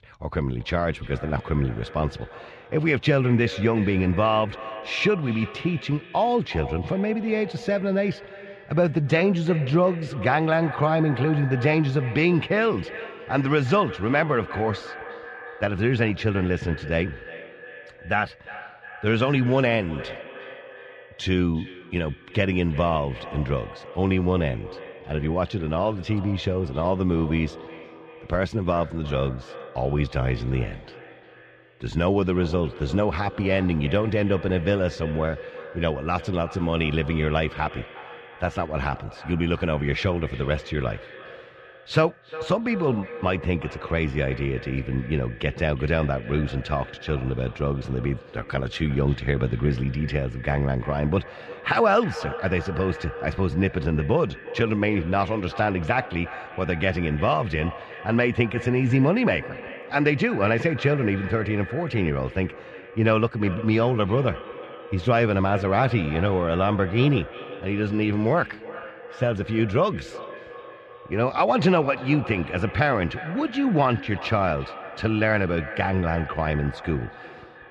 or criminally charged because they're not criminally responsible. If we have children this young being involved, should we be teaching all children from maybe the age of seven and eight? About the dangers of drugs, gangland crime, including the dangers of being killed, and the result. Remember, of course, that if there is any children listening today, that there is only one end to you know getting involved in drugs—only one end. And if you watch it in all the TV shows and all the movies, the person involved in the drugs always dies in the end. There's no other result. There's no happy ending. You don't end up in a villa somewhere, you know, with lots and lots of money, living your life happy. That's not what happens. You'll be looking over your shoulder for the rest of your life. So, some people might think it's a crazy idea to even, you know, get down, go down that route, and talk to children about drugs, and they be are kind of too young to hear about the grisly details of gangland crime. But how else are they supposed to? I suppose nip it in the bud. Children may not understand exactly what they're getting involved in, and may think it's an easy money maker. and they do. And I say, children, even thirteen and fourteen year old, think, you know, look at me, me older brother, he's driving a Maserati, you know, or a Lamborghini. And he doesn't even work. He sells a few drugs. You know, I want to know what you think as a parent. Would you want your child to learn about gangland crime in school?